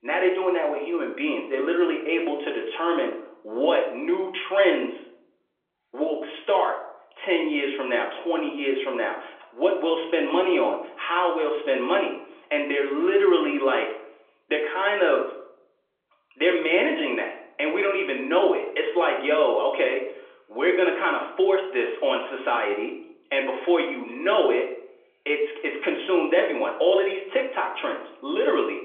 Now they're doing that with human beings, they're literally able to determine what new trends will start ten years from now, twenty years from now, what we'll spend money on, how we'll spend money, and they're literally like." they're kind of they're managing that and we don't even know it it's like yo okay we're gonna kind of force this on society and before you know it it's it's consumed everyone all of these tiktok trends literally